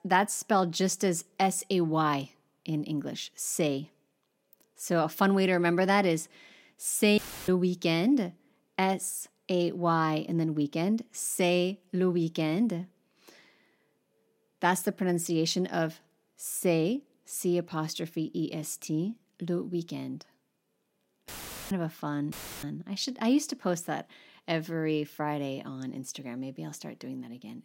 that's spelled just as S A Y in English say so a fun way to remember that is say le weekend S A Y and then weekend say le weekend that's the pronunciation of say C apostrophe EST le weekend kind of a fun pun I should I used to post that Every Friday on Instagram. Maybe I'll start doing that again.